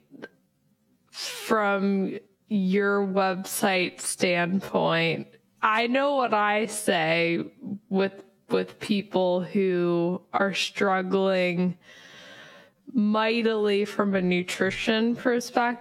from your website standpoint? I know what I say with with people who are struggling mightily from a nutrition